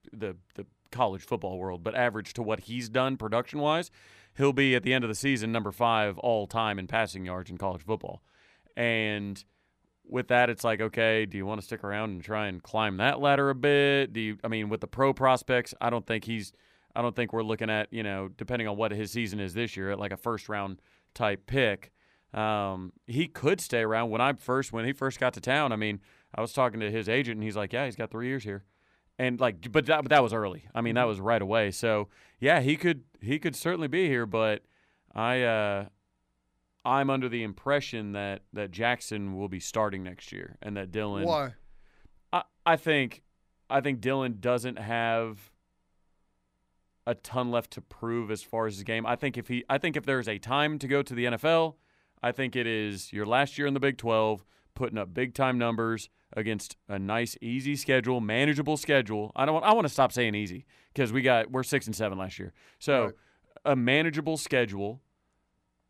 the the college football world, but average to what he's done production-wise, he'll be at the end of the season number 5 all-time in passing yards in college football. And with that it's like, okay, do you want to stick around and try and climb that ladder a bit? Do you I mean, with the pro prospects, I don't think he's I don't think we're looking at, you know, depending on what his season is this year, at like a first round type pick um he could stay around when I first when he first got to town I mean I was talking to his agent and he's like yeah he's got three years here and like but that, but that was early I mean that was right away so yeah he could he could certainly be here but I uh I'm under the impression that that Jackson will be starting next year and that Dylan Why? I, I think I think Dylan doesn't have a ton left to prove as far as his game. I think if he I think if there's a time to go to the NFL, I think it is your last year in the Big 12 putting up big time numbers against a nice easy schedule, manageable schedule. I don't want, I want to stop saying easy cuz we got we're 6 and 7 last year. So, right. a manageable schedule,